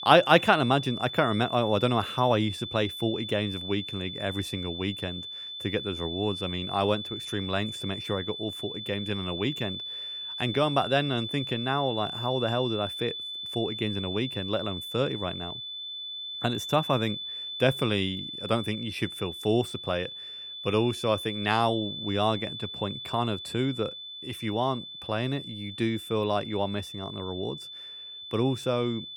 I I can't imagine. I can't remember. I don't know how I used to play forty games of weekend league every single weekend to get those rewards. I mean, I went to extreme lengths to make sure I got all forty games in on a weekend. And going back then and thinking now, like, how the hell did I fit? 40 games in a weekend, let alone thirty right now. And it's tough, I think. Definitely, I don't think you should feel forced to play it. But also I think now we are getting to a point kind of too that if you aren't playing it, you do feel like you are missing out on the rewards. But also